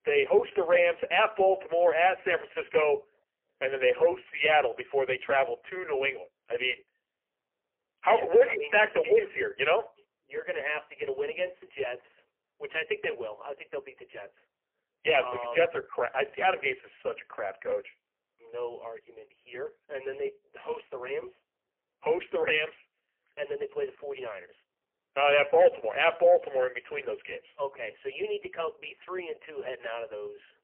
they host the Rams at Baltimore, at San Francisco, and then they host Seattle before they travel to New England. I mean, how yeah, where do you mean, stack the yeah. wins here, you know? You're going to have to get a win against the Jets, which I think they will. I think they'll beat the Jets, yeah, I think um, the Jets are crap Adam Gates is such a crap coach. no argument here, and then they host the Rams, host the Rams, and then they play the 49ers uh, at Baltimore, at Baltimore, in between those games. okay, so you need to come be three and two heading out of those